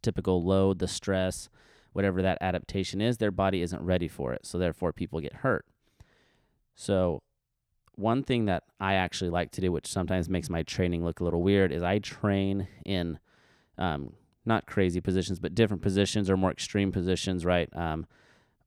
typical load, the stress, whatever that adaptation is, their body isn't ready for it. So, therefore, people get hurt. So, one thing that I actually like to do, which sometimes makes my training look a little weird, is I train in um, not crazy positions, but different positions or more extreme positions, right? Um,